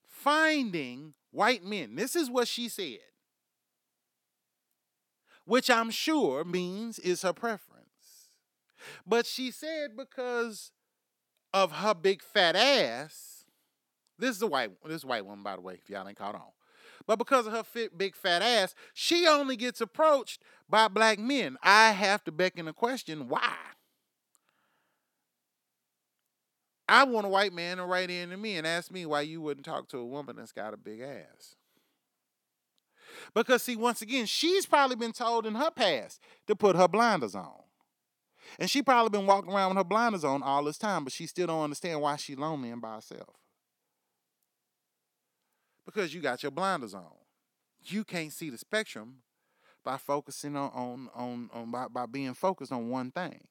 finding white men. This is what she said. Which I'm sure means is her preference. But she said because of her big fat ass, this is a white This is a white woman, by the way, if y'all ain't caught on. But because of her fit, big fat ass, she only gets approached by black men. I have to beckon the question, why? I want a white man to write in to me and ask me why you wouldn't talk to a woman that's got a big ass. Because, see, once again, she's probably been told in her past to put her blinders on. And she probably been walking around with her blinders on all this time, but she still don't understand why she lonely and by herself because you got your blinders on you can't see the spectrum by focusing on on on, on by, by being focused on one thing